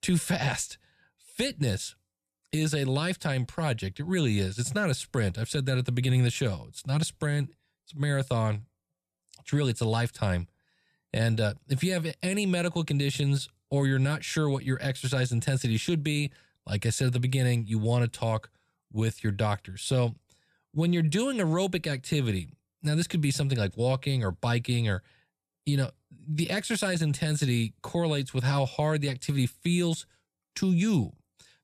too fast fitness is a lifetime project it really is it's not a sprint i've said that at the beginning of the show it's not a sprint it's a marathon it's really it's a lifetime and uh, if you have any medical conditions or you're not sure what your exercise intensity should be like i said at the beginning you want to talk with your doctor so when you're doing aerobic activity now this could be something like walking or biking or you know the exercise intensity correlates with how hard the activity feels to you